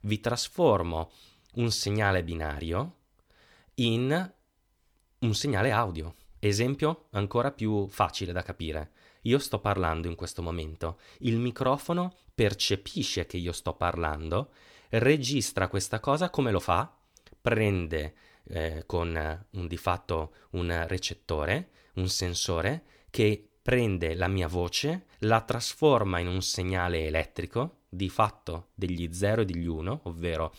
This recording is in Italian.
vi trasformo un segnale binario in un segnale audio, esempio ancora più facile da capire. Io sto parlando in questo momento, il microfono percepisce che io sto parlando, registra questa cosa come lo fa, prende eh, con un, di fatto un recettore, un sensore, che prende la mia voce, la trasforma in un segnale elettrico, di fatto degli 0 e degli 1, ovvero